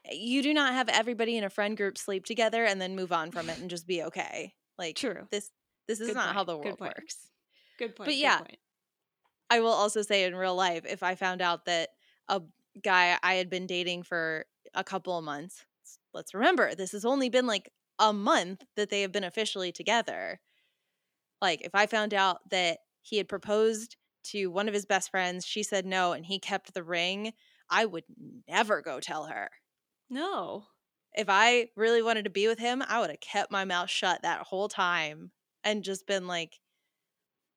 you do not have everybody in a friend group sleep together and then move on from it and just be okay. Like, true. This this is Good not point. how the world Good point. works. Good point. But Good yeah, point. I will also say in real life, if I found out that a guy I had been dating for a couple of months, let's remember this has only been like. A month that they have been officially together. Like, if I found out that he had proposed to one of his best friends, she said no, and he kept the ring, I would never go tell her. No. If I really wanted to be with him, I would have kept my mouth shut that whole time and just been like,